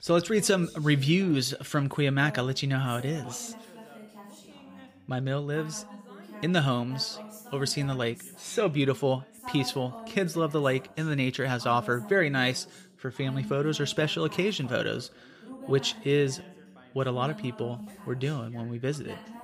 So let's read some reviews from Cuyamaca, let you know how it is. My Mill lives in the homes overseeing the lake. So beautiful, peaceful. Kids love the lake and the nature it has to offer. Very nice for family photos or special occasion photos, which is awesome. What a lot of people were doing when we visited.